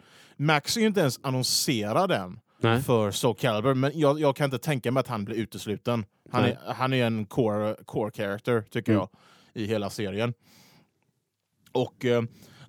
Maxi är ju inte ens annonserad den Nej. för Soul Calbar, men jag, jag kan inte tänka mig att han blir utesluten. Han, är, han är en core, core character, tycker mm. jag, i hela serien. Och... Eh,